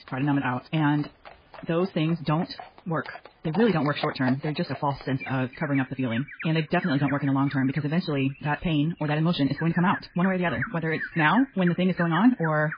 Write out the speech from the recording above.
try to numb it out. And those things don't work. They really don't work short term. They're just a false sense of covering up the feeling. And they definitely don't work in the long term because eventually that pain or that emotion is going to come out one way or the other, whether it's now when the thing is going on or